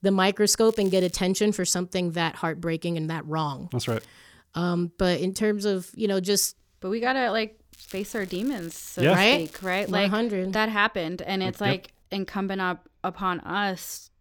the microscope and get attention for something that heartbreaking and that wrong that's right um but in terms of you know just but we gotta like Face our demons, so yeah. to speak, right? right? Like, 100. that happened, and it's like yep. incumbent up upon us